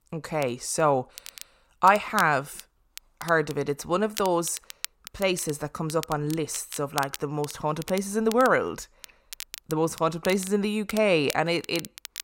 Okay, so I have heard of it. It's one of those places that comes up on lists of like the most haunted places in the world, the most haunted places in the UK. And it, it